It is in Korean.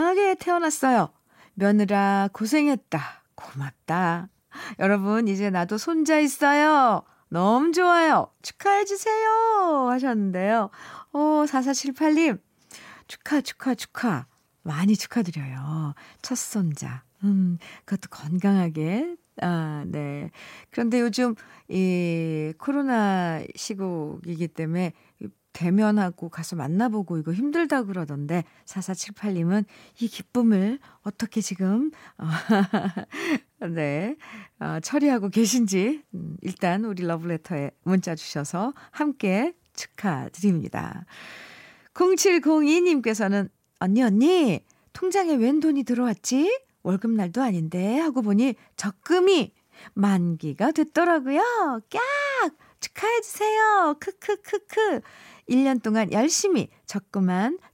태어났어요. 며느라 고생했다. 고맙다. 여러분, 이제 나도 손자 있어요. 너무 좋아요. 축하해주세요. 하셨는데요. 오, 4478님, 축하, 축하, 축하. 많이 축하드려요. 첫 손자. 음, 그것도 건강하게, 아, 네. 그런데 요즘, 이, 코로나 시국이기 때문에, 대면하고 가서 만나보고, 이거 힘들다 그러던데, 4478님은 이 기쁨을 어떻게 지금, 네, 아, 처리하고 계신지, 일단 우리 러브레터에 문자 주셔서 함께 축하드립니다. 0702님께서는, 언니, 언니, 통장에 웬 돈이 들어왔지? 월급날도 아닌데, 하고 보니, 적금이 만기가 됐더라고요. 깍! 축하해주세요. 크크크크. 1년 동안 열심히 적금한